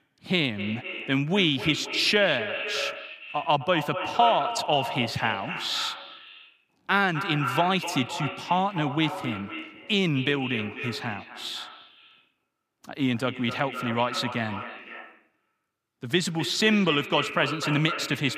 him, then we, his church, are both a part of his house and invited to partner with him in building his house. Ian Dugweed helpfully writes again the visible symbol of God's presence in the midst of his